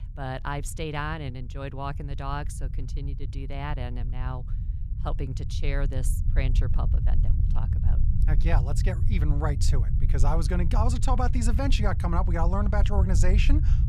but I've stayed on and enjoyed walking the dogs, so continue to do that and am now helping to chair this prancher pup event that we'll talk about Heck yeah! Let's get even right to it because I was going to. I was to talk about these events you got coming up. We got to learn about your organization.